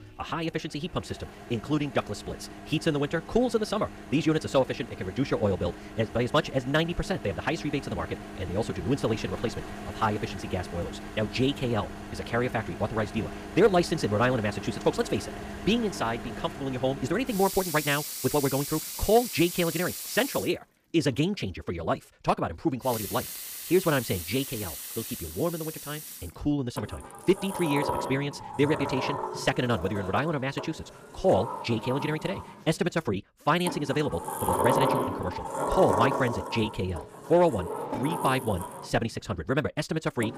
a high-efficiency heat pump system, including ductless splits. Heats in the winter, cools in the summer. These units are so efficient it can reduce your oil bill as by as much as 90 percent. They have the highest rebates in the market, and they also do new installation and replacement of high-efficiency gas boilers. Now, JKL. Is a carrier factory authorized dealer. They're licensed in Rhode Island and Massachusetts. Folks, let's face it being inside, being comfortable in your home, is there anything more important right now with what we're going through? Call JKL Engineering. Central Air is a game changer for your life. Talk about improving quality of life. Here's what I'm saying JKL, they'll keep you warm in the wintertime and cool in the summertime. 53 years of experience, their reputation, Second and none, whether you're in Rhode Island or Massachusetts, call JKL Engineering today. Estimates are free, financing is available for both residential and commercial. Call my friends at JKL 401 351 7600. Remember, estimates are free,